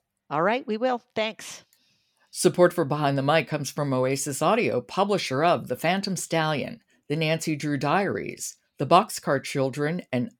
all right we will thanks support for behind the mic comes from oasis audio publisher of the phantom stallion the nancy drew diaries the boxcar children and